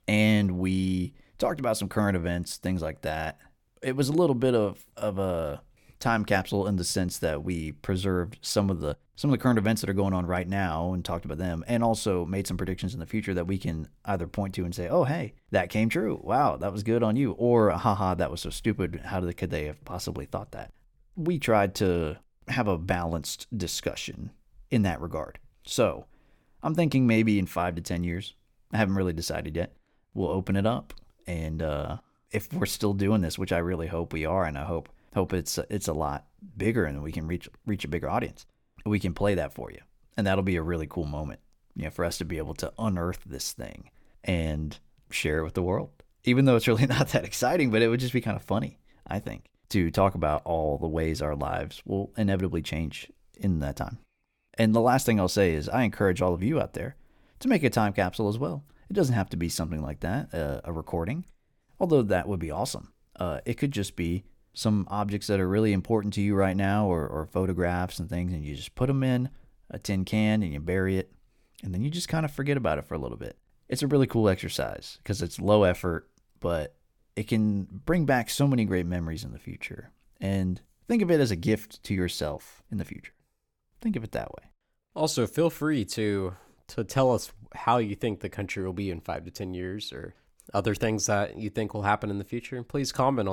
and we talked about some current events, things like that. It was a little bit of, of a time capsule in the sense that we preserved some of the some of the current events that are going on right now and talked about them, and also made some predictions in the future that we can either point to and say, "Oh hey, that came true. Wow, that was good on you or haha, that was so stupid. how could they have possibly thought that? We tried to have a balanced discussion in that regard, so. I'm thinking maybe in five to ten years. I haven't really decided yet. We'll open it up, and uh, if we're still doing this, which I really hope we are, and I hope hope it's it's a lot bigger and we can reach reach a bigger audience. We can play that for you, and that'll be a really cool moment, you know, for us to be able to unearth this thing and share it with the world. Even though it's really not that exciting, but it would just be kind of funny, I think, to talk about all the ways our lives will inevitably change in that time. And the last thing I'll say is, I encourage all of you out there to make a time capsule as well. It doesn't have to be something like that, a recording, although that would be awesome. Uh, it could just be some objects that are really important to you right now or, or photographs and things, and you just put them in a tin can and you bury it, and then you just kind of forget about it for a little bit. It's a really cool exercise because it's low effort, but it can bring back so many great memories in the future. And think of it as a gift to yourself in the future. Think of it that way. Also, feel free to to tell us how you think the country will be in five to ten years or other things that you think will happen in the future. Please comment